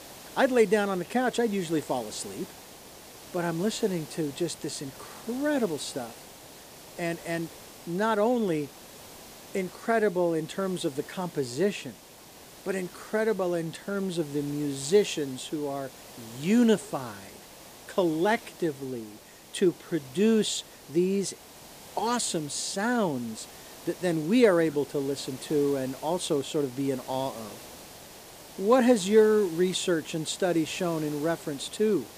i'd lay down on the couch i'd usually fall asleep but i'm listening to just this incredible stuff and and not only incredible in terms of the composition but incredible in terms of the musicians who are unified Collectively, to produce these awesome sounds that then we are able to listen to and also sort of be in awe of. What has your research and study shown in reference to